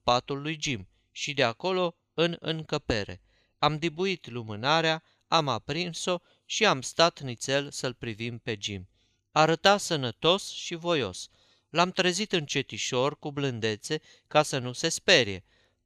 patul lui Jim și de acolo în încăpere. Am dibuit lumânarea, am aprins-o și am stat nițel să-l privim pe Jim. Arăta sănătos și voios. L-am trezit în cetișor cu blândețe ca să nu se sperie.